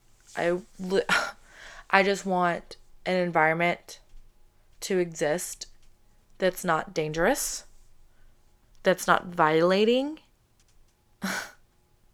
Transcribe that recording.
I I just want an environment to exist that's not dangerous. That's not violating.